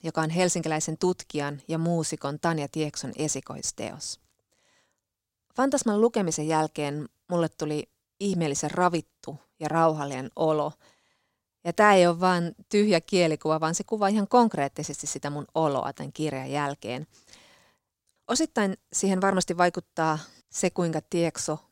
joka on helsinkiläisen tutkijan ja muusikon Tanja Tiekson esikoisteos. Fantasman lukemisen jälkeen mulle tuli ihmeellisen ravittu ja rauhallinen olo. Ja tämä ei ole vain tyhjä kielikuva, vaan se kuvaa ihan konkreettisesti sitä mun oloa tämän kirjan jälkeen. Osittain siihen varmasti vaikuttaa se, kuinka Tiekso